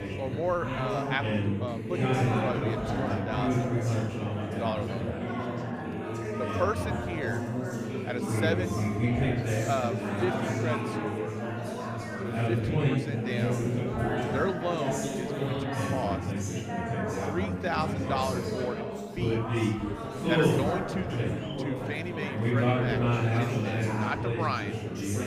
or more uh, applicable would probably be a two hundred thousand dollar loan amount the person here at a seven fifty credit score with 15% down their loan is going to cost $3,000 more in fees that are going to the to Fannie Mae and Freddie Mac and Jenny Mae, not to Brian,